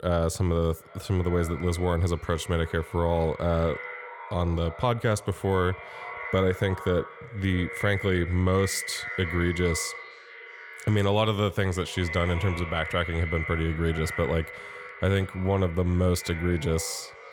uh some of the th- some of the ways that liz warren has approached medicare for all uh on the podcast before, but I think that the frankly most egregious, I mean, a lot of the things that she's done in terms of backtracking have been pretty egregious, but like I think one of the most egregious, uh,